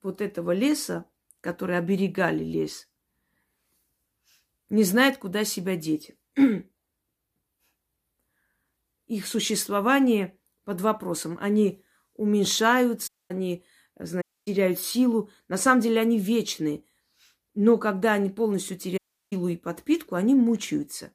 вот этого леса, которые оберегали лес, не знают, куда себя деть. Их существование под вопросом. Они уменьшаются, они, значит, теряют силу. На самом деле они вечные. Но когда они полностью теряют силу и подпитку, они мучаются.